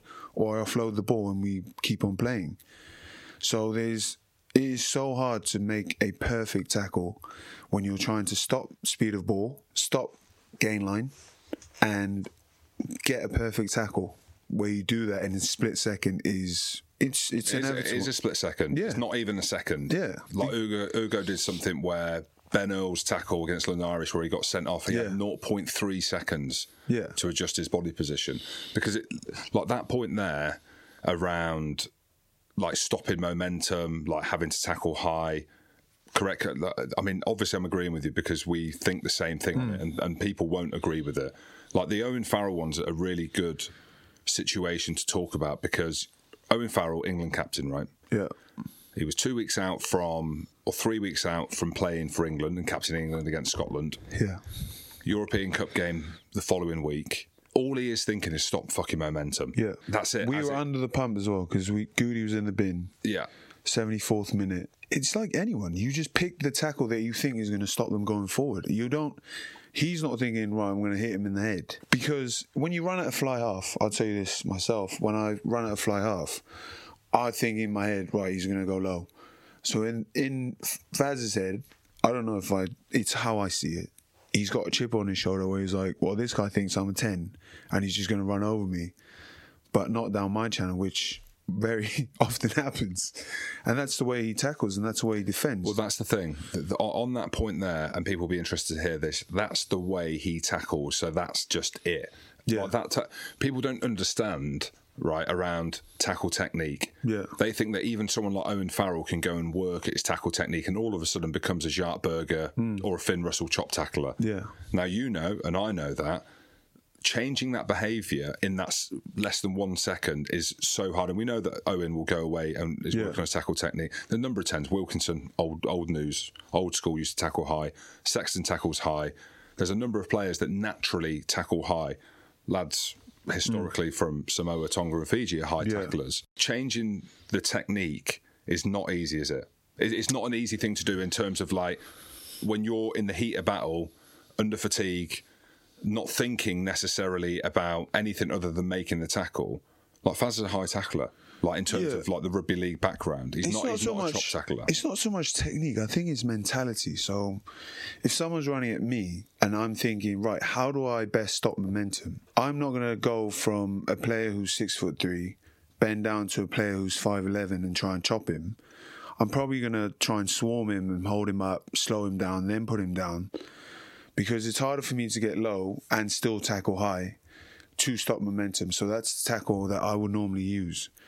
or I'll float the ball and we keep on playing. So, there's it is so hard to make a perfect tackle when you're trying to stop speed of ball, stop gain line, and get a perfect tackle where you do that in a split second is it's it's, it's inevitable. It's a split second, yeah, it's not even a second, yeah. Like, Ugo, Ugo did something where Ben Earl's tackle against Linares where he got sent off, he yeah. had 0.3 seconds, yeah. to adjust his body position because it like that point there around. Like stopping momentum, like having to tackle high. Correct. I mean, obviously, I'm agreeing with you because we think the same thing, mm. on it and, and people won't agree with it. Like the Owen Farrell ones are a really good situation to talk about because Owen Farrell, England captain, right? Yeah, he was two weeks out from or three weeks out from playing for England and captain England against Scotland. Yeah, European Cup game the following week. All he is thinking is stop fucking momentum. Yeah. That's it. We were it. under the pump as well, because we Goody was in the bin. Yeah. Seventy-fourth minute. It's like anyone. You just pick the tackle that you think is going to stop them going forward. You don't he's not thinking, right, I'm going to hit him in the head. Because when you run at a fly half, I'll tell you this myself, when I run at a fly half, I think in my head, right, he's going to go low. So in, in Faz's head, I don't know if I it's how I see it. He's got a chip on his shoulder where he's like, Well, this guy thinks I'm a ten and he's just going to run over me but not down my channel which very often happens and that's the way he tackles and that's the way he defends well that's the thing the, the, on that point there and people will be interested to hear this that's the way he tackles so that's just it yeah like that ta- people don't understand right around tackle technique yeah they think that even someone like owen farrell can go and work at his tackle technique and all of a sudden becomes a zartberger mm. or a finn russell chop tackler yeah now you know and i know that Changing that behaviour in that less than one second is so hard, and we know that Owen will go away and is yeah. working on his tackle technique. The number of tens, Wilkinson, old old news, old school used to tackle high. Sexton tackles high. There's a number of players that naturally tackle high. Lads historically mm. from Samoa, Tonga, and Fiji are high tacklers. Yeah. Changing the technique is not easy, is it? It's not an easy thing to do in terms of like when you're in the heat of battle, under fatigue not thinking necessarily about anything other than making the tackle. Like Faz is a high tackler, like in terms yeah. of like the rugby league background. He's it's not, not even so a chop tackler. It's not so much technique. I think it's mentality. So if someone's running at me and I'm thinking, right, how do I best stop momentum? I'm not gonna go from a player who's six foot three, bend down to a player who's five eleven and try and chop him. I'm probably gonna try and swarm him and hold him up, slow him down, then put him down because it's harder for me to get low and still tackle high to stop momentum so that's the tackle that i would normally use